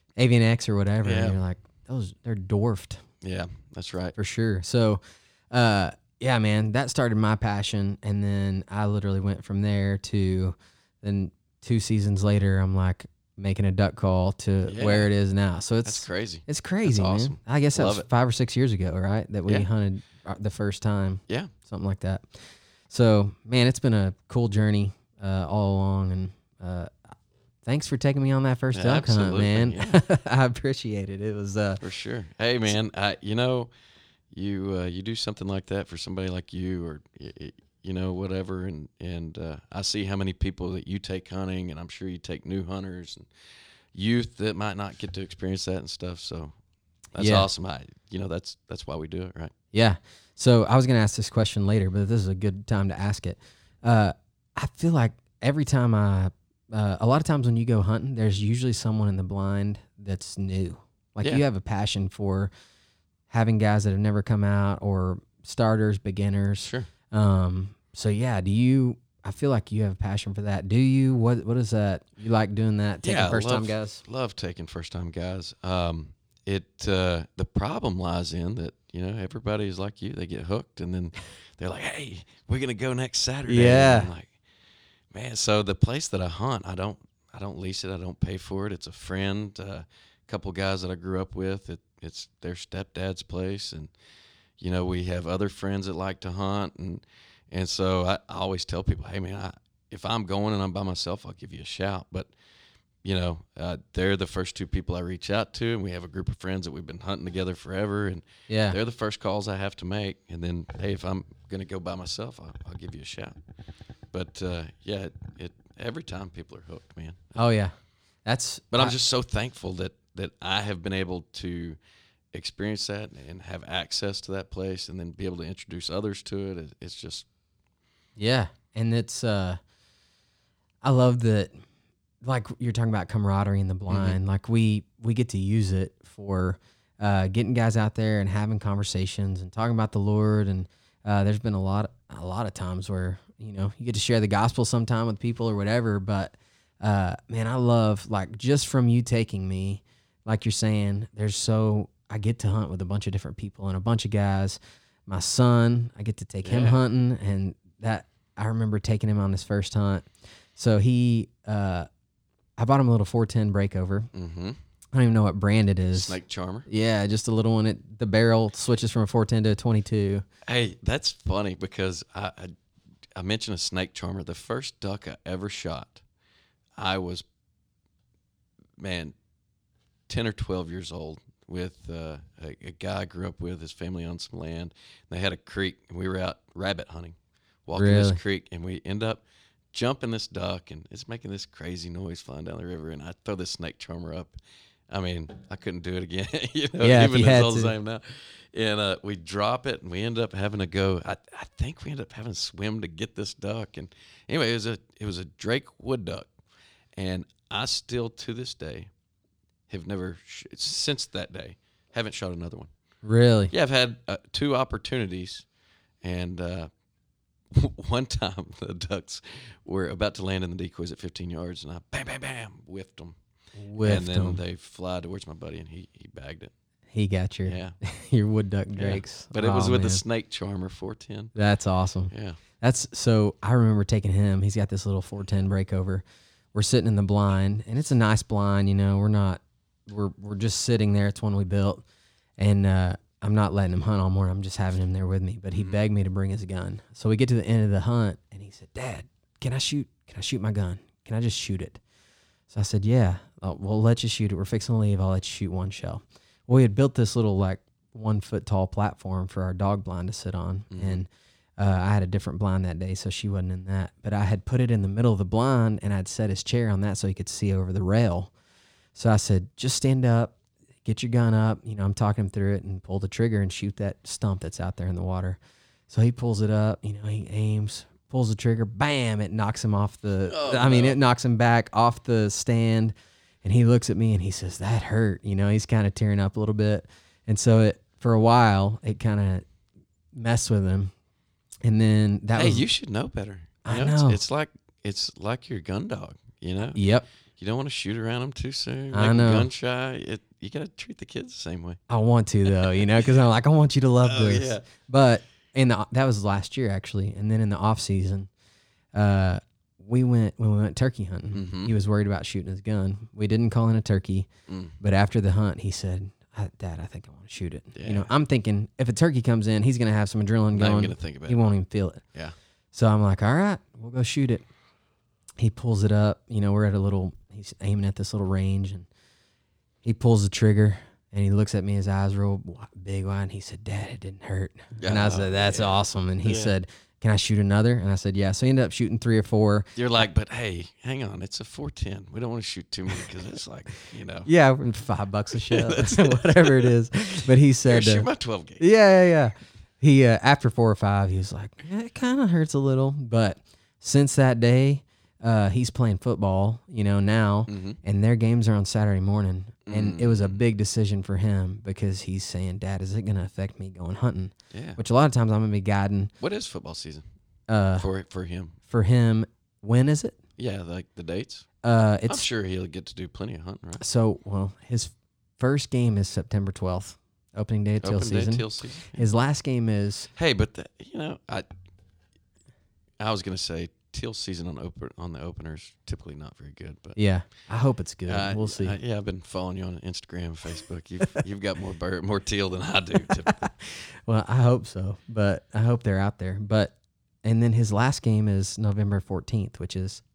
Avian X or whatever, yeah. and you're like, those they're dwarfed. Yeah, that's right for sure. So, uh, yeah, man, that started my passion, and then I literally went from there to then. Two Seasons later, I'm like making a duck call to yeah. where it is now, so it's That's crazy. It's crazy, That's awesome. man. I guess Love that was it. five or six years ago, right? That we yeah. hunted the first time, yeah, something like that. So, man, it's been a cool journey, uh, all along. And uh, thanks for taking me on that first yeah, duck absolutely. hunt, man. Yeah. I appreciate it. It was uh, for sure. Hey, man, I you know, you uh, you do something like that for somebody like you, or it, it, you know, whatever. And, and, uh, I see how many people that you take hunting and I'm sure you take new hunters and youth that might not get to experience that and stuff. So that's yeah. awesome. I, you know, that's, that's why we do it. Right. Yeah. So I was going to ask this question later, but this is a good time to ask it. Uh, I feel like every time I, uh, a lot of times when you go hunting, there's usually someone in the blind that's new. Like yeah. you have a passion for having guys that have never come out or starters, beginners. Sure um so yeah do you i feel like you have a passion for that do you what what is that you like doing that taking yeah, first love, time guys love taking first time guys um it uh the problem lies in that you know everybody is like you they get hooked and then they're like hey we're gonna go next saturday yeah and I'm like man so the place that i hunt i don't i don't lease it i don't pay for it it's a friend a uh, couple guys that i grew up with it it's their stepdad's place and you know, we have other friends that like to hunt, and and so I, I always tell people, "Hey, man, I, if I'm going and I'm by myself, I'll give you a shout." But you know, uh, they're the first two people I reach out to, and we have a group of friends that we've been hunting together forever, and yeah, they're the first calls I have to make. And then, hey, if I'm gonna go by myself, I'll, I'll give you a shout. but uh, yeah, it, it every time people are hooked, man. Oh yeah, that's. But not- I'm just so thankful that that I have been able to experience that and have access to that place and then be able to introduce others to it it's just yeah and it's uh i love that like you're talking about camaraderie in the blind mm-hmm. like we we get to use it for uh getting guys out there and having conversations and talking about the lord and uh there's been a lot of, a lot of times where you know you get to share the gospel sometime with people or whatever but uh man i love like just from you taking me like you're saying there's so I get to hunt with a bunch of different people and a bunch of guys. My son, I get to take yeah. him hunting, and that I remember taking him on his first hunt. So he, uh, I bought him a little 410 Breakover. Mm-hmm. I don't even know what brand it is. Snake Charmer? Yeah, just a little one. It, the barrel switches from a 410 to a 22. Hey, that's funny because I, I, I mentioned a snake charmer. The first duck I ever shot, I was, man, 10 or 12 years old. With uh, a guy I grew up with, his family on some land, and they had a creek, and we were out rabbit hunting, walking really? this creek, and we end up jumping this duck, and it's making this crazy noise, flying down the river, and I throw this snake charmer up. I mean, I couldn't do it again. you know, yeah, even if you had it's all to. The same now. And uh, we drop it, and we end up having to go. I, I think we end up having to swim to get this duck. And anyway, it was a it was a Drake wood duck, and I still to this day. Have never sh- since that day, haven't shot another one. Really? Yeah, I've had uh, two opportunities, and uh, one time the ducks were about to land in the decoys at 15 yards, and I bam bam bam whiffed them. Whiffed and then them. They fly towards my buddy, and he, he bagged it. He got your yeah. your wood duck drakes, yeah. but oh, it was with man. the snake charmer 410. That's awesome. Yeah, that's so I remember taking him. He's got this little 410 breakover. We're sitting in the blind, and it's a nice blind, you know. We're not. We're, we're just sitting there. It's one we built. And uh, I'm not letting him hunt all morning. I'm just having him there with me. But he mm-hmm. begged me to bring his gun. So we get to the end of the hunt, and he said, Dad, can I shoot? Can I shoot my gun? Can I just shoot it? So I said, yeah. Oh, we'll let you shoot it. We're fixing to leave. I'll let you shoot one shell. Well, we had built this little, like, one-foot-tall platform for our dog blind to sit on. Mm-hmm. And uh, I had a different blind that day, so she wasn't in that. But I had put it in the middle of the blind, and I'd set his chair on that so he could see over the rail. So I said, just stand up, get your gun up, you know, I'm talking him through it and pull the trigger and shoot that stump that's out there in the water. So he pulls it up, you know, he aims, pulls the trigger, bam, it knocks him off the oh, I no. mean, it knocks him back off the stand and he looks at me and he says, "That hurt." You know, he's kind of tearing up a little bit. And so it for a while it kind of messed with him. And then that Hey, was, you should know better. I you know, know. It's, it's like it's like your gun dog, you know? Yep. You don't want to shoot around them too soon. Like I know, gun shy. It, you got to treat the kids the same way. I want to though, you know, because I'm like, I want you to love oh, this. Yeah. But in the, that was last year actually. And then in the off season, uh, we went when we went turkey hunting. Mm-hmm. He was worried about shooting his gun. We didn't call in a turkey, mm. but after the hunt, he said, "Dad, I think I want to shoot it." Yeah. You know, I'm thinking if a turkey comes in, he's going to have some adrenaline Not going. i He it, won't though. even feel it. Yeah. So I'm like, "All right, we'll go shoot it." He pulls it up. You know, we're at a little. He's aiming at this little range, and he pulls the trigger, and he looks at me. His eyes roll big, wide, and he said, "Dad, it didn't hurt." And oh, I said, "That's yeah. awesome." And he yeah. said, "Can I shoot another?" And I said, "Yeah." So he ended up shooting three or four. You're like, but hey, hang on, it's a four ten. We don't want to shoot too many because it's like, you know, yeah, five bucks a shot, <That's laughs> whatever it is. But he said, Here, uh, shoot my twelve games. Yeah, yeah, yeah. He uh, after four or five, he was like, yeah, "It kind of hurts a little," but since that day. Uh, he's playing football, you know now, mm-hmm. and their games are on Saturday morning, and mm-hmm. it was a big decision for him because he's saying, "Dad, is it going to affect me going hunting?" Yeah, which a lot of times I'm going to be guiding. What is football season? Uh, for for him. For him, when is it? Yeah, like the dates. Uh, it's. I'm sure he'll get to do plenty of hunting. right? So, well, his first game is September 12th, opening day until Open season. Day of tail season yeah. His last game is. Hey, but the, you know, I, I was going to say teal season on open on the openers typically not very good but yeah i hope it's good I, we'll see I, yeah i've been following you on instagram facebook you have got more bur- more teal than i do typically. well i hope so but i hope they're out there but and then his last game is november 14th which is